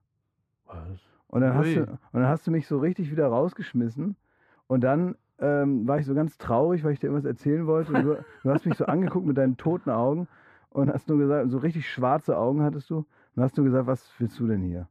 Was? Und dann, nee. hast, du, und dann hast du mich so richtig wieder rausgeschmissen und dann ähm, war ich so ganz traurig, weil ich dir irgendwas erzählen wollte. Und du hast mich so angeguckt mit deinen toten Augen und hast nur gesagt, so richtig schwarze Augen hattest du. und hast du gesagt, was willst du denn hier?